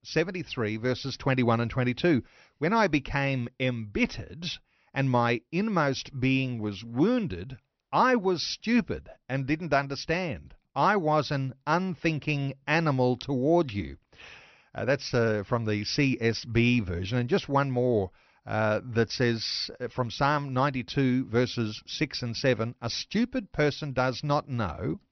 verses 21 and 22. When I became embittered and my inmost being was wounded, I was stupid and didn't understand. I was an unthinking animal toward you. Uh, that's uh, from the CSB version. And just one more uh, that says from Psalm 92, verses 6 and 7 A stupid person does not know,